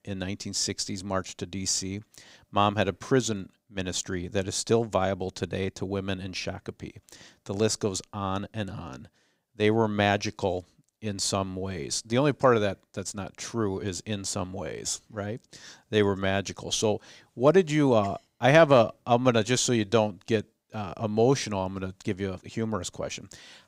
in 1960s March to D.C. Mom had a prison. Ministry that is still viable today to women in Shakopee. The list goes on and on. They were magical in some ways. The only part of that that's not true is in some ways, right? They were magical. So, what did you, uh, I have a, I'm going to just so you don't get uh, emotional, I'm going to give you a humorous question.